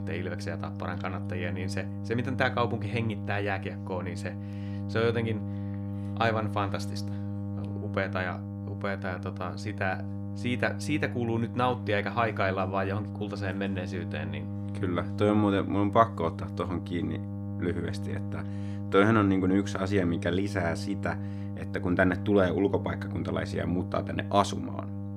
Ilveksen ja Tapparan kannattajia, niin se, se miten tämä kaupunki hengittää jääkiekkoon, niin se, se on jotenkin aivan fantastista. Upeaa ja, upeata ja tota, sitä, siitä, siitä, kuuluu nyt nauttia eikä haikailla vaan johonkin kultaiseen menneisyyteen. Niin... Kyllä, toi on muuten, mun on pakko ottaa tuohon kiinni lyhyesti, että toihan on niinku yksi asia, mikä lisää sitä, että kun tänne tulee ulkopaikkakuntalaisia ja muuttaa tänne asumaan,